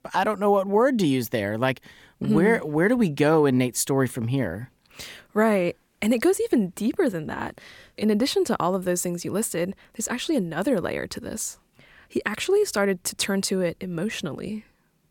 I don't know what word to use there. Like, mm-hmm. where, where do we go in Nate's story from here? Right. And it goes even deeper than that. In addition to all of those things you listed, there's actually another layer to this. He actually started to turn to it emotionally.